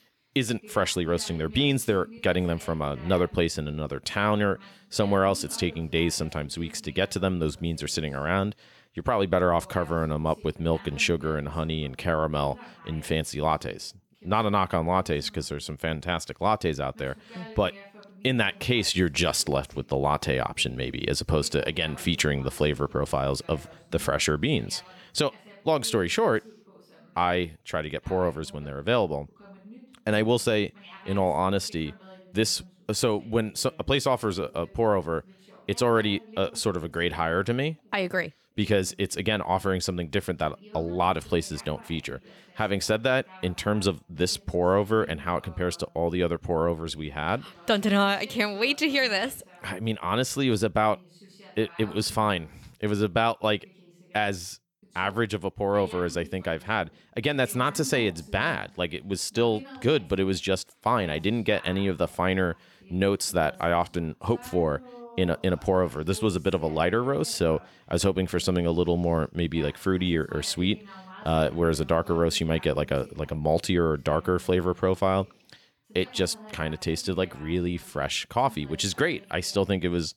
isn't freshly roasting their beans. They're getting them from another place in another town or somewhere else. It's taking days, sometimes weeks to get to them. Those beans are sitting around. You're probably better off covering them up with milk and sugar and honey and caramel in fancy lattes. Not a knock on lattes because there's some fantastic lattes out there. Mm. But in that case, you're just left with the latte option, maybe, as opposed to, again, featuring the flavor profiles of the fresher beans. So, long story short, I try to get pour overs when they're available. And I will say, in all honesty, this. So when a place offers a, a pour over, it's already a sort of a great hire to me. I agree because it's again offering something different that a lot of places don't feature. Having said that, in terms of this pour over and how it compares to all the other pour overs we had, Dun dun I can't wait to hear this. I mean, honestly, it was about. It it was fine. It was about like as. Average of a pour over, as I think I've had. Again, that's not to say it's bad. Like it was still good, but it was just fine. I didn't get any of the finer notes that I often hope for in a, in a pour over. This was a bit of a lighter roast, so I was hoping for something a little more, maybe like fruity or, or sweet. Uh, whereas a darker roast, you might get like a like a maltier or darker flavor profile. It just kind of tasted like really fresh coffee, which is great. I still think it was